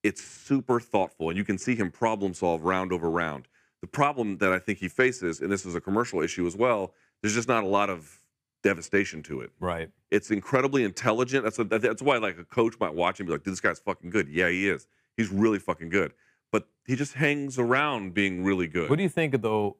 It's super thoughtful, and you can see him problem solve round over round. The problem that I think he faces, and this is a commercial issue as well, there's just not a lot of devastation to it. Right. It's incredibly intelligent. That's, a, that's why, like, a coach might watch him and be like, dude, this guy's fucking good. Yeah, he is. He's really fucking good. But he just hangs around being really good. What do you think, though?